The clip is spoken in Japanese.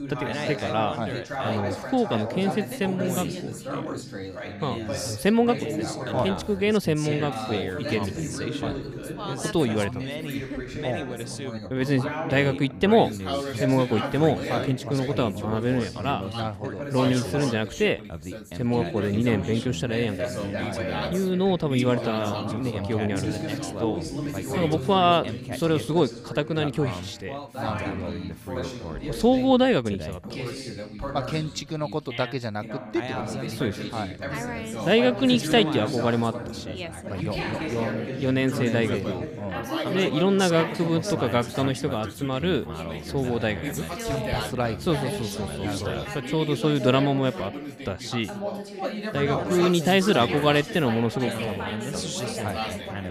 ててから、はい、あの福岡の建設専門学校っていう、まあ、あの専門学校ですね、はい、建築系の専門学校行けみたいなことを言われたんですよ。はい、別に大学行っても専門学学校行っても建築のことは学べるんやから浪人するんじゃなくて専門学校で2年勉強したらええやんかみたいないうのを多分言われたのが記憶にあるんですけどなんか僕はそれをすごいかくないに拒否してなるほど総合大学に行きたかったんですよ建築のことだけじゃなくてってことですよねそうです大学に行きたいっていう憧れもあったし4年生大学でいろんな学部とか学科の人が集まる総合大学、ね、キャンパスライフや、ね、そやっぱちょうどそういうドラマもやっぱあったし大学に対する憧れっていうのはも,ものすごく多分あったんですよはい